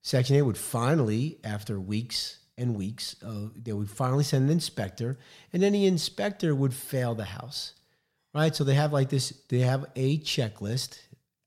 Section A would finally, after weeks and weeks, uh, they would finally send an inspector, and then the inspector would fail the house, right? So they have like this, they have a checklist.